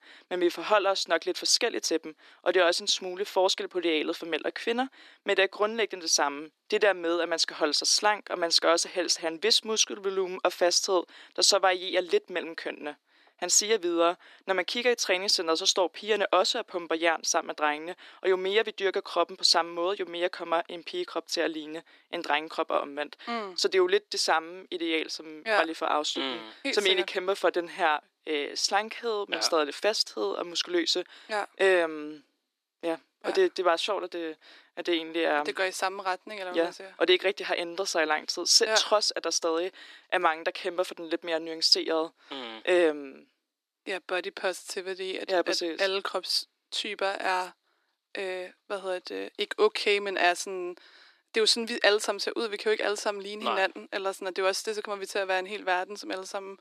men vi forholder os nok lidt forskelligt til dem, og det er også en smule forskel på idealet for mænd og kvinder, men det er grundlæggende det samme. Det der med, at man skal holde sig slank, og man skal også helst have en vis muskelvolumen og fasthed, der så varierer lidt mellem kønnene. Han siger videre, når man kigger i træningscenteret, så står pigerne også og pumper jern sammen med drengene. Og jo mere vi dyrker kroppen på samme måde, jo mere kommer en pigekrop til at ligne en drengekrop og omvendt. Mm. Så det er jo lidt det samme ideal, som ja. bare lige for afslutningen. Mm. Som egentlig sådan. kæmper for den her øh, slankhed, men ja. stadig lidt fasthed og muskuløse. Ja, øhm, ja. Og ja. det er bare sjovt, at det... At det egentlig er det går i samme retning eller hvad ja, man siger. og det er ikke rigtigt har ændret sig i lang tid, selv ja. trods at der stadig er mange der kæmper for den lidt mere nuancerede. Mm. Øhm, ja, body positivity at, ja, at alle kropstyper er øh, hvad hedder det, ikke okay, men er sådan det er jo sådan vi alle sammen ser ud. Og vi kan jo ikke alle sammen ligne Nej. hinanden, eller sådan at det er også det, så kommer vi til at være en hel verden, som alle sammen